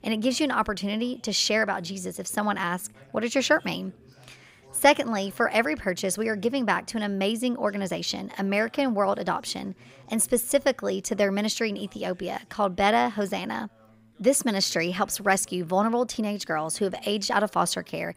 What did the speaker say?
And it gives you an opportunity to share about Jesus if someone asks, What does your shirt mean? Secondly, for every purchase, we are giving back to an amazing organization, American World Adoption, and specifically to their ministry in Ethiopia called Beta Hosanna. This ministry helps rescue vulnerable teenage girls who have aged out of foster care